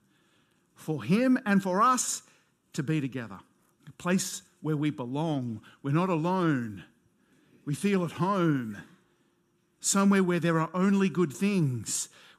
for Him and for us to be together, a place where we belong. We're not alone, we feel at home. Somewhere where there are only good things,